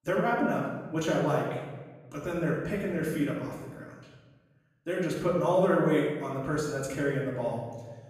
they're wrapping up, which I like, but then they're picking their feet up off the ground. They're just putting all their weight on the person that's carrying the ball,